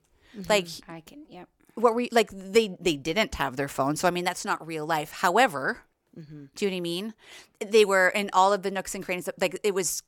like i can yep what were you, like they they didn't have their phone so i mean that's not real life however Mm-hmm. Do you know what I mean? They were in all of the nooks and crannies. Like it was,